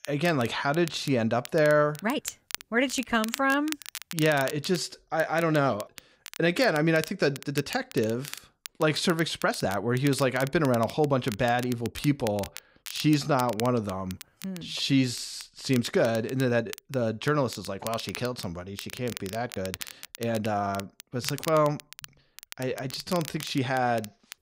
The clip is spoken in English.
again. Like, how did she end up there? Right. Where did she come from? Yeah. It just. I. I don't know. And again, I mean, I think that the detective like sort of expressed that where he was like i've been around a whole bunch of bad evil people she's not one of them hmm. she seems good and then the journalist is like well wow, she killed somebody she can't be that good and uh, but it's like well I, I just don't think she had